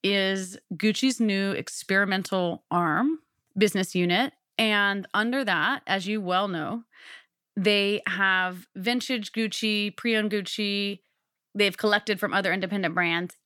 is Gucci's new experimental arm business unit. And under that, as you well know, they have vintage Gucci, pre owned Gucci. They've collected from other independent brands